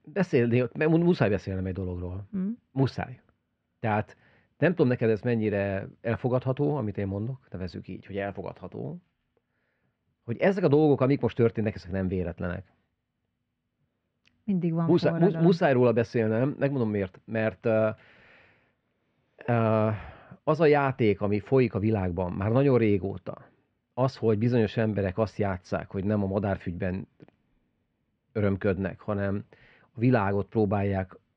beszélnék muszáj beszélnem egy dologról. Mm. Muszáj. Tehát nem tudom, neked ez mennyire elfogadható, amit én mondok, nevezzük így, hogy elfogadható, hogy ezek a dolgok, amik most történnek, ezek nem véletlenek. Mindig van forradalma. Muszáj róla beszélnem, megmondom miért. Mert uh, uh, az a játék, ami folyik a világban már nagyon régóta, az, hogy bizonyos emberek azt játsszák, hogy nem a madárfügyben örömködnek, hanem a világot próbálják